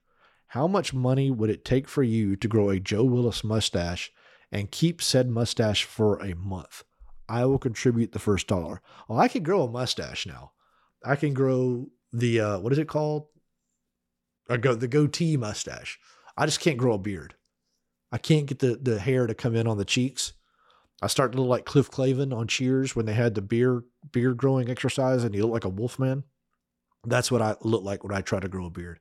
How much money would it take for you to grow a Joe Willis mustache and keep said mustache for a month? I will contribute the first dollar. Well, I can grow a mustache now. I can grow the uh, what is it called? Go the goatee mustache. I just can't grow a beard." I can't get the the hair to come in on the cheeks. I start to look like Cliff Clavin on Cheers when they had the beer beard growing exercise, and he looked like a Wolfman. That's what I look like when I try to grow a beard.